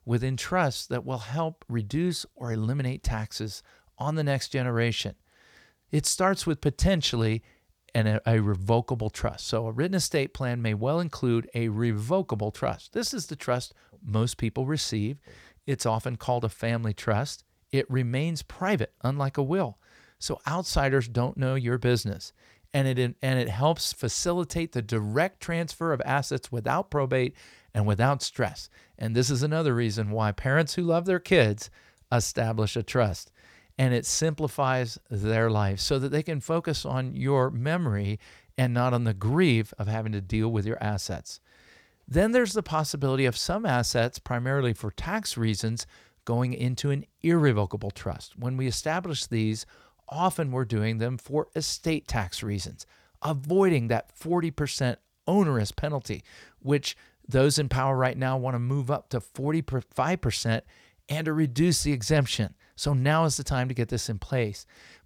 within trusts that will help reduce or eliminate taxes on the next generation. It starts with potentially an, a, a revocable trust. So, a written estate plan may well include a revocable trust. This is the trust most people receive. It's often called a family trust. It remains private, unlike a will. So outsiders don't know your business. And it, and it helps facilitate the direct transfer of assets without probate and without stress. And this is another reason why parents who love their kids establish a trust. And it simplifies their life so that they can focus on your memory and not on the grief of having to deal with your assets. Then there's the possibility of some assets, primarily for tax reasons, going into an irrevocable trust. When we establish these, often we're doing them for estate tax reasons, avoiding that 40% onerous penalty, which those in power right now want to move up to 45% and to reduce the exemption. So now is the time to get this in place.